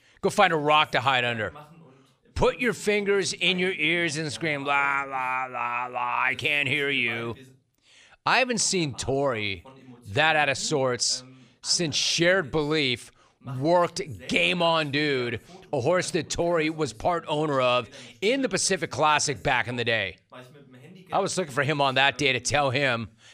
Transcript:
Go find a rock to hide under. Put your fingers in your ears and scream, la la la la, I can't hear you. I haven't seen Tori that out of sorts since shared belief worked game on dude a horse that tori was part owner of in the pacific classic back in the day i was looking for him on that day to tell him